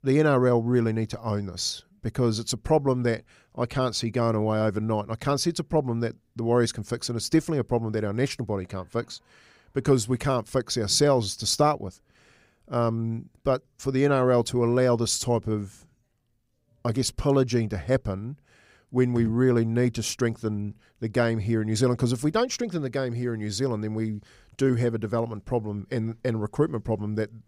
the NRL really need to own this because it's a problem that I can't see going away overnight. I can't see it's a problem that the Warriors can fix, and it's definitely a problem that our national body can't fix. Because we can't fix ourselves to start with. Um, but for the NRL to allow this type of, I guess, pillaging to happen when we really need to strengthen the game here in New Zealand, because if we don't strengthen the game here in New Zealand, then we do have a development problem and, and a recruitment problem that